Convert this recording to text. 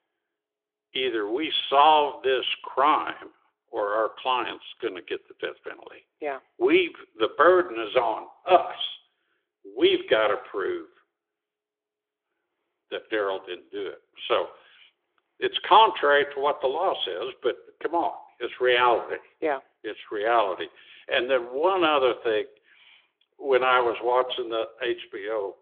either we solve this crime or our clients gonna get the death penalty yeah we the burden is on us we've got to prove that daryl didn't do it so it's contrary to what the law says but come on it's reality yeah it's reality and then one other thing when i was watching the hbo